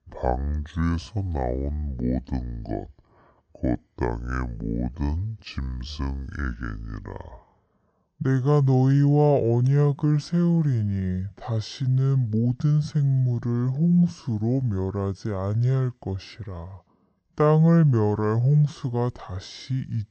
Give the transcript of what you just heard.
방주에서 나온 모든 것곧 땅의 모든 짐승에게니라 내가 너희와 언약을 세우리니 다시는 모든 생물을 홍수로 멸하지 아니할 것이라 땅을 멸할 홍수가 다시